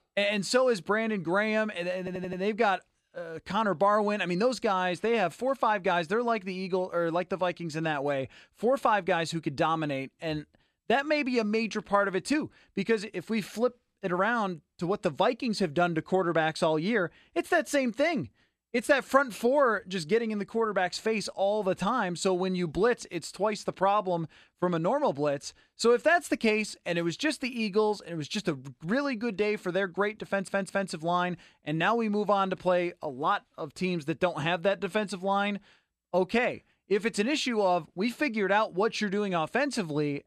and so is Brandon Graham, and they've got uh, Connor Barwin. I mean, those guys—they have four or five guys. They're like the Eagle or like the Vikings in that way. Four or five guys who could dominate, and that may be a major part of it too. Because if we flip it around to what the Vikings have done to quarterbacks all year, it's that same thing. It's that front four just getting in the quarterback's face all the time. So when you blitz, it's twice the problem from a normal blitz. So if that's the case, and it was just the Eagles, and it was just a really good day for their great defensive line, and now we move on to play a lot of teams that don't have that defensive line, okay. If it's an issue of we figured out what you're doing offensively,